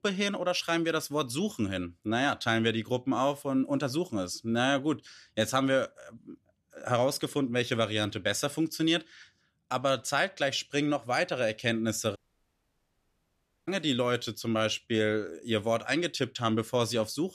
hin oder schreiben wir das Wort Suchen hin? Naja, teilen wir die Gruppen auf und untersuchen es. Naja, gut, jetzt haben wir herausgefunden, welche Variante besser funktioniert. Aber zeitgleich springen noch weitere Erkenntnisse lange die Leute zum Beispiel ihr Wort eingetippt haben, bevor sie auf